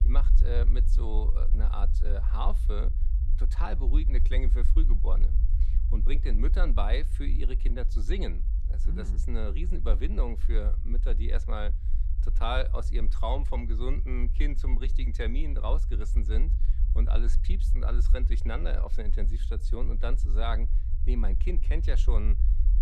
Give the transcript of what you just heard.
Die macht äh, mit so äh, einer Art äh, Harfe total beruhigende Klänge für Frühgeborene. Und bringt den Müttern bei, für ihre Kinder zu singen. Also mm. das ist eine Riesenüberwindung für Mütter, die erstmal total aus ihrem Traum vom gesunden Kind zum richtigen Termin rausgerissen sind und alles piepst und alles rennt durcheinander auf der Intensivstation. Und dann zu sagen, nee, mein Kind kennt ja schon